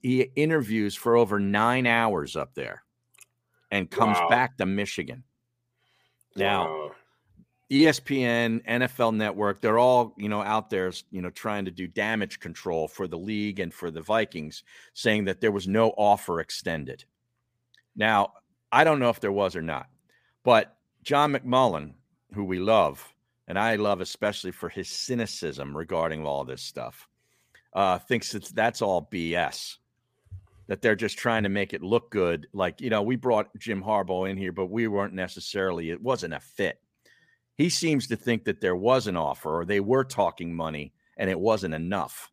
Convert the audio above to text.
he interviews for over nine hours up there and comes wow. back to Michigan yeah. now. ESPN, NFL Network, they're all, you know, out there, you know, trying to do damage control for the league and for the Vikings, saying that there was no offer extended. Now, I don't know if there was or not, but John McMullen, who we love and I love, especially for his cynicism regarding all this stuff, uh, thinks that that's all BS, that they're just trying to make it look good. Like, you know, we brought Jim Harbaugh in here, but we weren't necessarily it wasn't a fit. He seems to think that there was an offer or they were talking money and it wasn't enough.